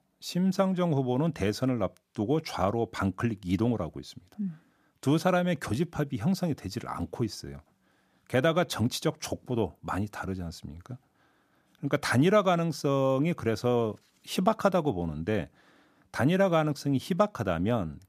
심상정 후보는 대선을 앞두고 좌로 반클릭 이동을 하고 있습니다. 두 사람의 교집합이 형성이 되지를 않고 있어요. 게다가 정치적 족보도 많이 다르지 않습니까? 그러니까 단일화 가능성이 그래서 희박하다고 보는데 단일화 가능성이 희박하다면